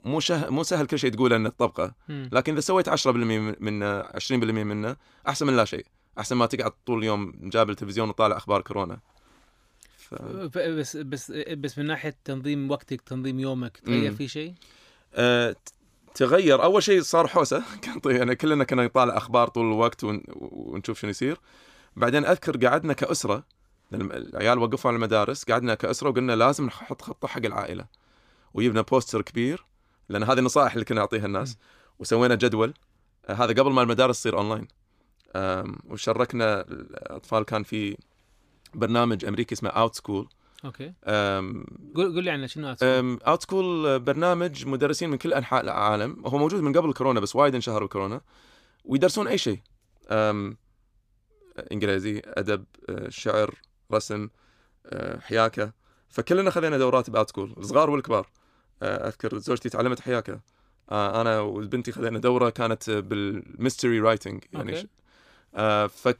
شه... سهل مو سهل كل شيء تقول انه الطبقة م. لكن اذا سويت 10% منه 20% منه احسن من لا شيء، احسن ما تقعد طول اليوم جاب التلفزيون وطالع اخبار كورونا. ف... بس بس بس من ناحيه تنظيم وقتك، تنظيم يومك، تغير في شيء؟ أه... تغير اول شيء صار حوسه يعني طي... كلنا كنا نطالع اخبار طول الوقت ون... ونشوف شنو يصير بعدين اذكر قعدنا كاسره العيال وقفوا على المدارس قعدنا كاسره وقلنا لازم نحط خطه حق العائله وجبنا بوستر كبير لان هذه النصائح اللي كنا نعطيها الناس م- وسوينا جدول هذا قبل ما المدارس تصير اونلاين أم... وشاركنا الاطفال كان في برنامج امريكي اسمه اوت سكول اوكي. أم قول لي يعني عن شنو اوت أم... برنامج مدرسين من كل انحاء العالم، هو موجود من قبل كورونا بس وايد انشهر بكورونا. ويدرسون اي شيء. أم... انجليزي، ادب، شعر، رسم، حياكه، فكلنا خذينا دورات باوت الصغار والكبار. اذكر زوجتي تعلمت حياكه، أه انا وبنتي خذينا دوره كانت بالميستري رايتنج، يعني